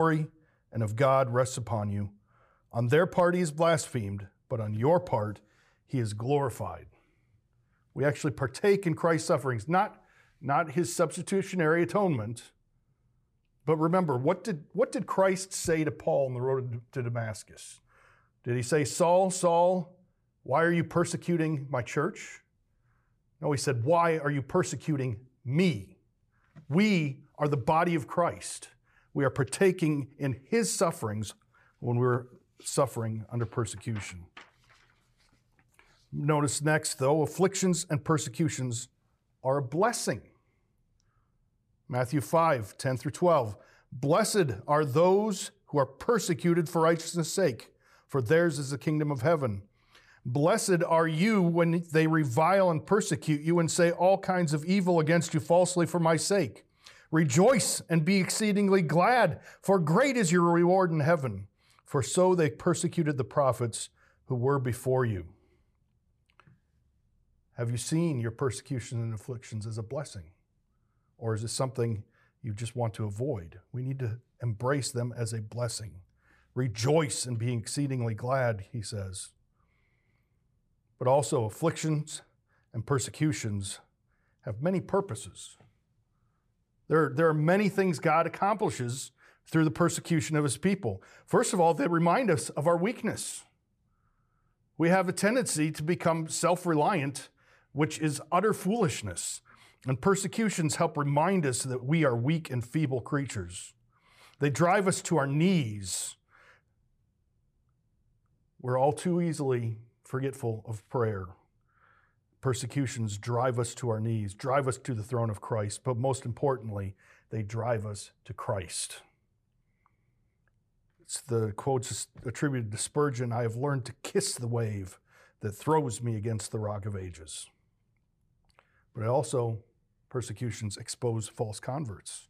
and of God rests upon you. On their part, he is blasphemed, but on your part, he is glorified. We actually partake in Christ's sufferings, not, not his substitutionary atonement but remember what did, what did christ say to paul on the road to damascus did he say saul saul why are you persecuting my church no he said why are you persecuting me we are the body of christ we are partaking in his sufferings when we're suffering under persecution notice next though afflictions and persecutions are a blessing Matthew five ten through twelve, blessed are those who are persecuted for righteousness' sake, for theirs is the kingdom of heaven. Blessed are you when they revile and persecute you and say all kinds of evil against you falsely for my sake. Rejoice and be exceedingly glad, for great is your reward in heaven. For so they persecuted the prophets who were before you. Have you seen your persecution and afflictions as a blessing? Or is this something you just want to avoid? We need to embrace them as a blessing. Rejoice and be exceedingly glad, he says. But also, afflictions and persecutions have many purposes. There, there are many things God accomplishes through the persecution of his people. First of all, they remind us of our weakness. We have a tendency to become self reliant, which is utter foolishness. And persecutions help remind us that we are weak and feeble creatures. They drive us to our knees. We're all too easily forgetful of prayer. Persecutions drive us to our knees, drive us to the throne of Christ, but most importantly, they drive us to Christ. It's the quote attributed to Spurgeon, I have learned to kiss the wave that throws me against the rock of ages. But I also Persecutions expose false converts.